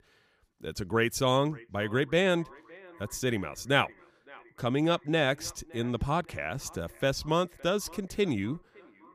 that's a great song by a great band that's city mouse now coming up next in the podcast uh, fest month does continue